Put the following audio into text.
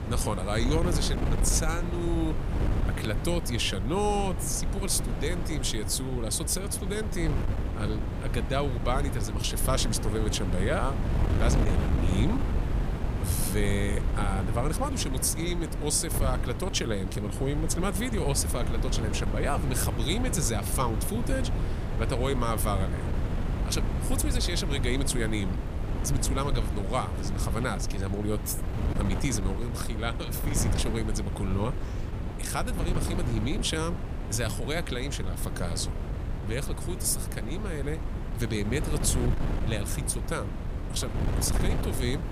נכון, הרעיון הזה של מצאנו הקלטות ישנות, סיפור על סטודנטים שיצאו לעשות סרט סטודנטים, על אגדה אורבנית, על איזה מכשפה שמסתובבת שם ביער, ואז הם נעלמים. והדבר הנחמד הוא שמוצאים את אוסף ההקלטות שלהם, כי הם הלכו עם מצלמת וידאו, אוסף ההקלטות שלהם שם ביד, ומחברים את זה, זה ה-found footage, ואתה רואה מה עבר עליהם. עכשיו, חוץ מזה שיש שם רגעים מצוינים, זה מצולם אגב נורא, וזה בכוונה, כי זה אמור להיות אמיתי, זה מעורר בחילה פיזית כשרואים את זה בקולנוע, אחד הדברים הכי מדהימים שם, זה אחורי הקלעים של ההפקה הזו. ואיך לקחו את השחקנים האלה, ובאמת רצו להלחיץ אותם. עכשיו, הם שחקנים טובים,